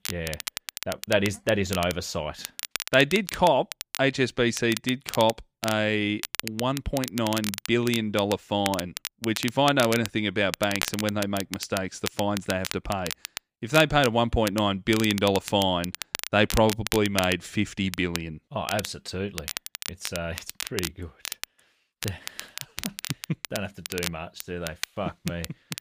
Yeah. That, that is that is an oversight. They did cop HSBC did cop a one point nine billion dollar fine, which if I know anything about banks and when they make mistakes, the fines they have to pay. If they paid a one point nine billion dollar fine, they probably made fifty billion. Oh, absolutely. It's uh it's pretty good. Don't have to do much, do they? Fuck me. I